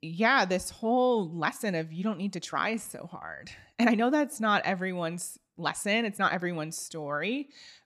yeah this whole lesson of you don't need to try so hard and i know that's not everyone's lesson it's not everyone's story